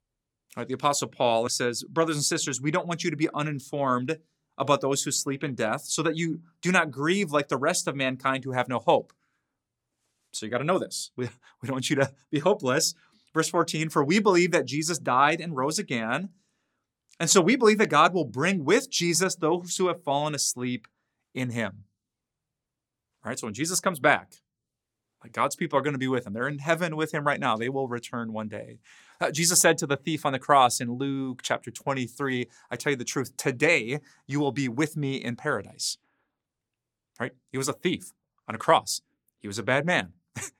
All right the apostle paul says brothers and sisters we don't want you to be uninformed about those who sleep in death so that you do not grieve like the rest of mankind who have no hope so you got to know this we, we don't want you to be hopeless Verse fourteen: For we believe that Jesus died and rose again, and so we believe that God will bring with Jesus those who have fallen asleep in Him. All right, so when Jesus comes back, God's people are going to be with Him. They're in heaven with Him right now. They will return one day. Uh, Jesus said to the thief on the cross in Luke chapter twenty-three, "I tell you the truth, today you will be with me in paradise." All right? He was a thief on a cross. He was a bad man.